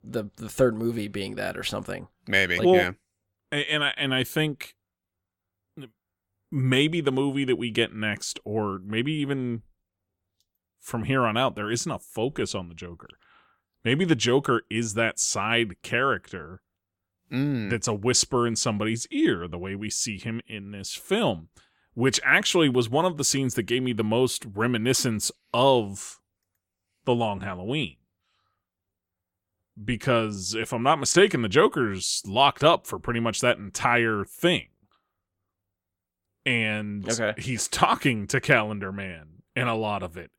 the the third movie being that or something. Maybe like, well, yeah. And I and I think maybe the movie that we get next, or maybe even. From here on out, there isn't a focus on the Joker. Maybe the Joker is that side character mm. that's a whisper in somebody's ear, the way we see him in this film, which actually was one of the scenes that gave me the most reminiscence of the long Halloween. Because if I'm not mistaken, the Joker's locked up for pretty much that entire thing. And okay. he's talking to Calendar Man. And a lot of it,